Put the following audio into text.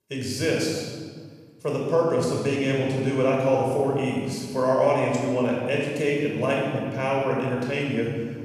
exists for the purpose of being able to do what i call the four e's for our audience we want to educate enlighten empower and entertain you